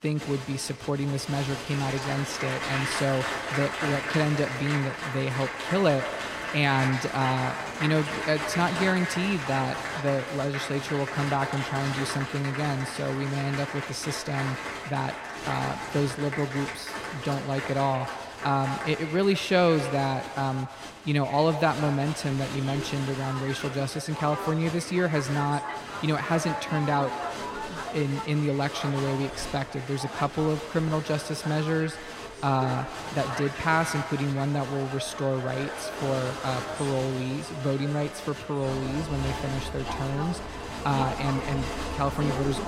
think would be supporting this measure came out against it. And so that that could end up being that they help kill it and uh you know, it's not guaranteed that the legislature will come back and try and do something again. So we may end up with a system that uh, those liberal groups don't like at all. Um, it, it really shows that, um, you know, all of that momentum that you mentioned around racial justice in California this year has not, you know, it hasn't turned out in in the election the way we expected. there's a couple of criminal justice measures uh, that did pass including one that will restore rights for uh, parolees, voting rights for parolees when they finish their terms. Uh, and, and California voters